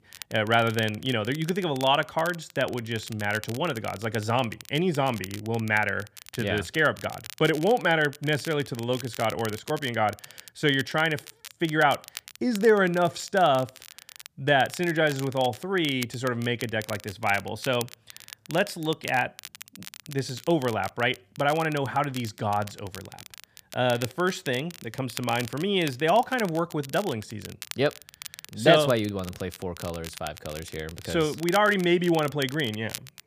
uh, rather than you know, there, you could think of a lot of cards that would just matter to one of the gods, like a zombie. Any zombie will matter to yeah. the scarab god, but it won't matter necessarily to the locust god or the scorpion god. So, you're trying to figure out is there enough stuff that synergizes with all three to sort of make a deck like this viable? So, let's look at. This is overlap, right? But I want to know how do these gods overlap. Uh, the first thing that comes to mind for me is they all kind of work with doubling season. Yep, that's so, why you'd want to play four colors, five colors here. Because. So we'd already maybe want to play green, yeah,